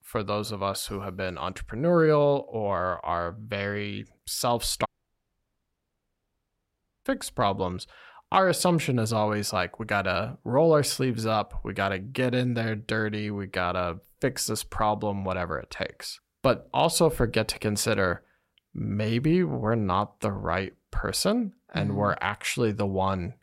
for those of us who have been entrepreneurial or are very self starter fix problems, our assumption is always like we gotta roll our sleeves up, we gotta get in there dirty, we gotta fix this problem, whatever it takes. But also forget to consider maybe we're not the right person and we're actually the one